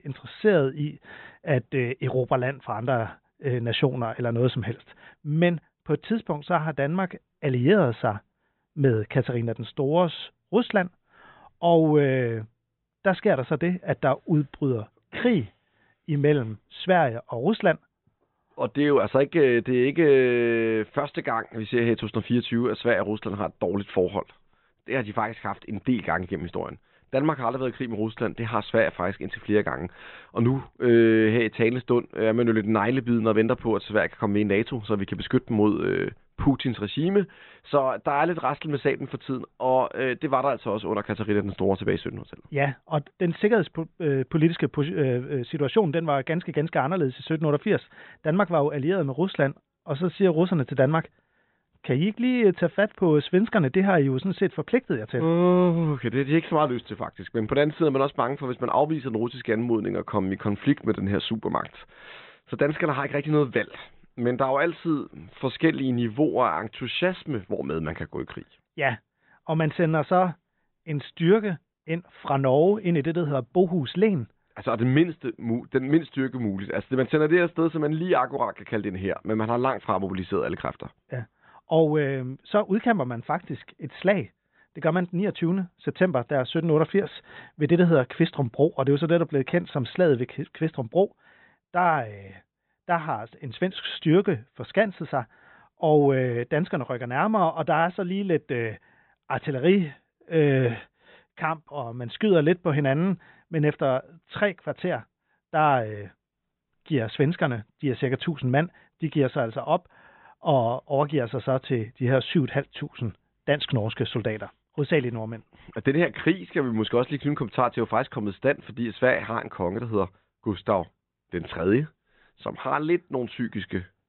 interesseret i, at øh, Europa-land fra andre Nationer eller noget som helst, men på et tidspunkt så har Danmark allieret sig med Katarina den store's Rusland, og øh, der sker der så det, at der udbryder krig imellem Sverige og Rusland. Og det er jo altså ikke det er ikke første gang vi ser her i 2024 at Sverige og Rusland har et dårligt forhold. Det har de faktisk haft en del gange gennem historien. Danmark har aldrig været i krig med Rusland. Det har Sverige faktisk indtil flere gange. Og nu, øh, her i talestund, er man jo lidt neglebiden og venter på, at Sverige kan komme med i NATO, så vi kan beskytte dem mod øh, Putins regime. Så der er lidt restel med sagen for tiden, og øh, det var der altså også under Katarina den Store tilbage i 1700-tallet. Ja, og den sikkerhedspolitiske øh, pos- øh, situation, den var ganske, ganske anderledes i 1788. Danmark var jo allieret med Rusland, og så siger russerne til Danmark kan I ikke lige tage fat på svenskerne? Det har I jo sådan set forpligtet jer til. okay, det er de ikke så meget lyst til, faktisk. Men på den anden side er man også bange for, hvis man afviser den russiske anmodning og komme i konflikt med den her supermagt. Så danskerne har ikke rigtig noget valg. Men der er jo altid forskellige niveauer af entusiasme, hvormed man kan gå i krig. Ja, og man sender så en styrke ind fra Norge, ind i det, der hedder Bohus Altså mindste, den mindste, den styrke muligt. Altså man sender det her sted, som man lige akkurat kan kalde den her, men man har langt fra mobiliseret alle kræfter. Ja, og øh, så udkæmper man faktisk et slag. Det gør man den 29. september der 1788 ved det, der hedder Kvistrombro. Og det er jo så det, der er blevet kendt som slaget ved Kvistrombro. Der, øh, der har en svensk styrke forskanset sig, og øh, danskerne rykker nærmere. Og der er så lige lidt øh, artilleri, øh, kamp og man skyder lidt på hinanden. Men efter tre kvarter, der øh, giver svenskerne, de er cirka 1000 mand, de giver sig altså op og overgiver sig så til de her 7.500 dansk-norske soldater, hovedsageligt nordmænd. Og den her krig skal vi måske også lige knytte en kommentar til, at faktisk kommet i stand, fordi Sverige har en konge, der hedder Gustav den tredje, som har lidt nogle psykiske